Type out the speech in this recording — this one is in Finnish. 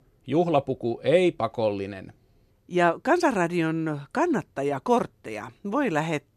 juhlapuku ei pakollinen. Ja Kansanradion kannattajakortteja voi